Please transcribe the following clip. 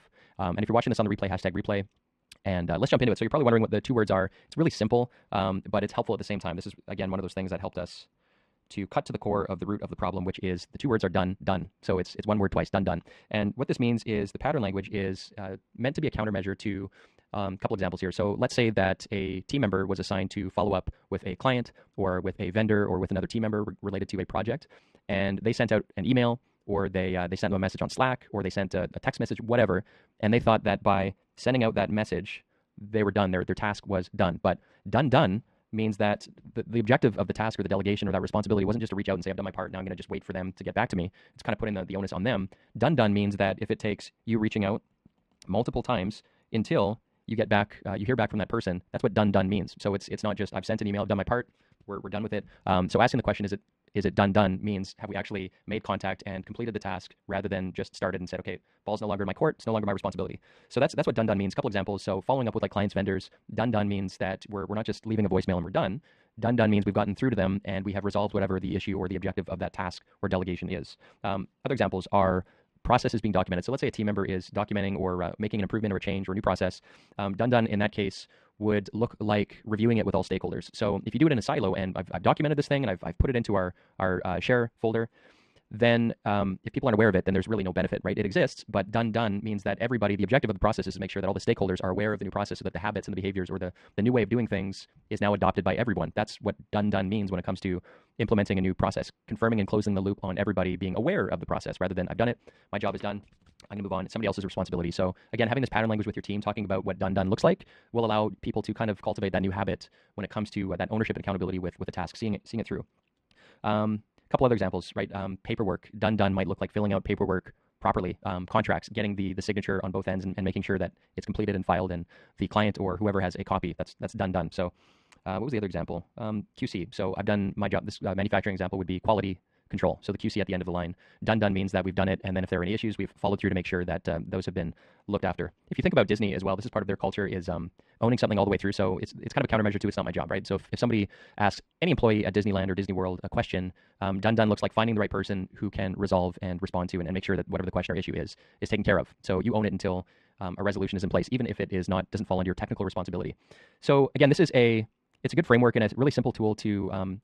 Um, and if you're watching this on the replay, hashtag replay. And uh, let's jump into it. So you're probably wondering what the two words are. It's really simple, um, but it's helpful at the same time. This is again one of those things that helped us to cut to the core of the root of the problem, which is the two words are done, done. So it's it's one word twice, done, done. And what this means is the pattern language is uh, meant to be a countermeasure to. A um, couple examples here. So let's say that a team member was assigned to follow up with a client or with a vendor or with another team member re- related to a project and they sent out an email or they uh, they sent them a message on slack or they sent a, a text message whatever and they thought that by sending out that message they were done their their task was done but, Done done means that the, the objective of the task or the delegation or that responsibility wasn't just to reach out and say I've done my part now I'm going to just wait for them to get back to me. It's kind of putting the, the onus on them. Done done means that if it takes you reaching out multiple times until you get back uh, you hear back from that person, that's what done done means. So it's it's not just I've sent an email I've done my part. We're, we're done with it um, so asking the question is it is it done done means have we actually made contact and completed the task rather than just started and said okay balls no longer in my court it's no longer my responsibility so that's that's what done done means a couple examples so following up with like clients vendors done done means that we're, we're not just leaving a voicemail and we're done Done, done means we've gotten through to them and we have resolved whatever the issue or the objective of that task or delegation is. Um, other examples are processes being documented. So let's say a team member is documenting or uh, making an improvement or a change or a new process. Um, done, done in that case would look like reviewing it with all stakeholders. So if you do it in a silo and I've, I've documented this thing and I've, I've put it into our our uh, share folder, then um, if people aren't aware of it, then there's really no benefit, right? It exists, but done, done means that everybody, the objective of the process is to make sure that all the stakeholders are aware of the new process so that the habits and the behaviors or the, the new way of doing things is now adopted by everyone. That's what done, done means when it comes to implementing a new process confirming and closing the loop on everybody being aware of the process rather than I've done it, my job is done, I'm gonna move on. It's somebody else's responsibility. So again, having this pattern language with your team, talking about what done done looks like will allow people to kind of cultivate that new habit when it comes to uh, that ownership and accountability with with a task, seeing it, seeing it through. Um couple other examples right um, paperwork done done might look like filling out paperwork properly um, contracts getting the the signature on both ends and, and making sure that it's completed and filed and the client or whoever has a copy that's that's done done so uh, what was the other example um, qc so i've done my job this uh, manufacturing example would be quality control so the qc at the end of the line done done means that we've done it and then if there are any issues we've followed through to make sure that um, those have been looked after if you think about disney as well this is part of their culture is um, owning something all the way through so it's it's kind of a countermeasure to it's not my job right so if, if somebody asks any employee at disneyland or disney world a question um, done done looks like finding the right person who can resolve and respond to and, and make sure that whatever the question or issue is is taken care of so you own it until um, a resolution is in place even if it is not doesn't fall under your technical responsibility so again this is a it's a good framework and a really simple tool to um,